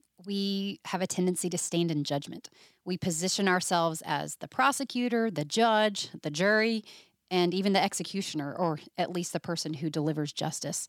we have a tendency to stand in judgment. We position ourselves as the prosecutor, the judge, the jury, and even the executioner, or at least the person who delivers justice.